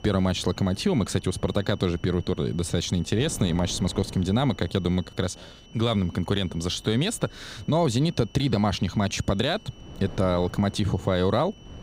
первый матч с «Локомотивом». И, кстати, у «Спартака» тоже первый тур достаточно интересный. И матч с «Московским Динамо», как я думаю, как раз главным конкурентом за шестое место. Но у «Зенита» три домашних матча подряд. Это «Локомотив», «Уфа» и «Урал».